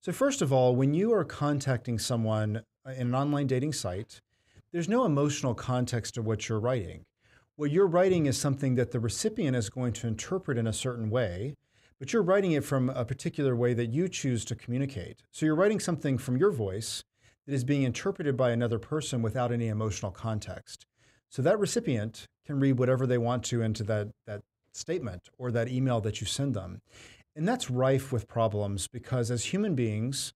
So, first of all, when you are contacting someone in an online dating site, there's no emotional context to what you're writing. What you're writing is something that the recipient is going to interpret in a certain way, but you're writing it from a particular way that you choose to communicate. So, you're writing something from your voice that is being interpreted by another person without any emotional context. So, that recipient can read whatever they want to into that, that statement or that email that you send them. And that's rife with problems because as human beings,